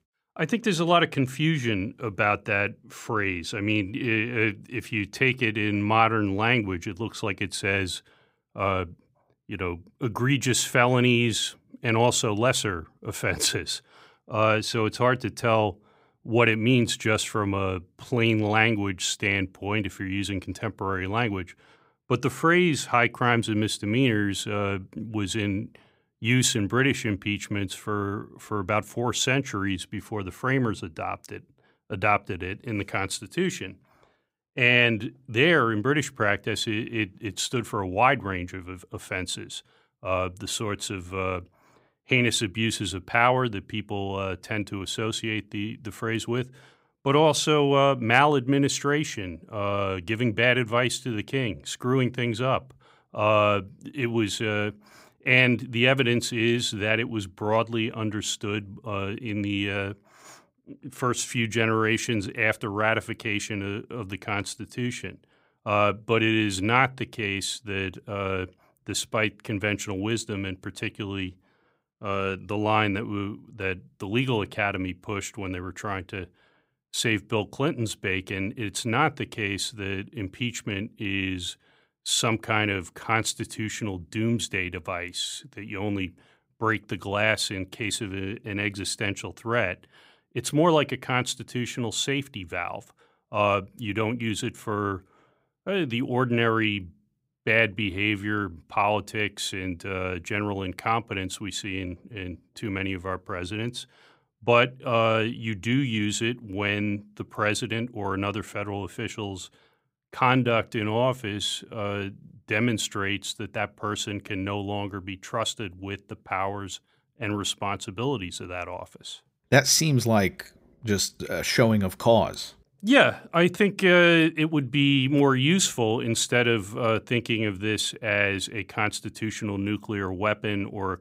I think there's a lot of confusion about that phrase. I mean, if you take it in modern language, it looks like it says, uh, you know, egregious felonies and also lesser offenses. Uh, so it's hard to tell what it means just from a plain language standpoint if you're using contemporary language. But the phrase high crimes and misdemeanors uh, was in use in British impeachments for for about four centuries before the framers adopted adopted it in the constitution. And there in British practice, it, it stood for a wide range of offenses, uh, the sorts of uh, heinous abuses of power that people uh, tend to associate the, the phrase with, but also uh, maladministration, uh, giving bad advice to the king, screwing things up. Uh, it was... Uh, and the evidence is that it was broadly understood uh, in the uh, first few generations after ratification of the Constitution. Uh, but it is not the case that uh, despite conventional wisdom and particularly uh, the line that we, that the legal academy pushed when they were trying to save Bill Clinton's bacon, it's not the case that impeachment is, some kind of constitutional doomsday device that you only break the glass in case of a, an existential threat. It's more like a constitutional safety valve. Uh, you don't use it for uh, the ordinary bad behavior, politics, and uh, general incompetence we see in, in too many of our presidents. But uh, you do use it when the president or another federal official's Conduct in office uh, demonstrates that that person can no longer be trusted with the powers and responsibilities of that office. That seems like just a showing of cause. Yeah. I think uh, it would be more useful instead of uh, thinking of this as a constitutional nuclear weapon or a